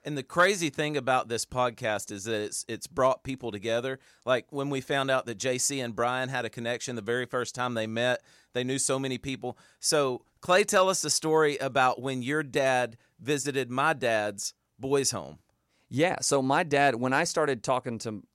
And the crazy thing about this podcast is that it's, it's brought people together. Like when we found out that JC and Brian had a connection the very first time they met, they knew so many people. So, Clay, tell us a story about when your dad visited my dad's boys' home. Yeah, so my dad, when I started talking to